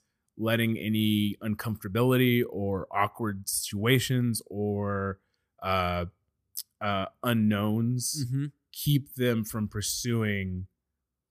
letting any uncomfortability or awkward situations or uh, uh, unknowns mm-hmm. keep them from pursuing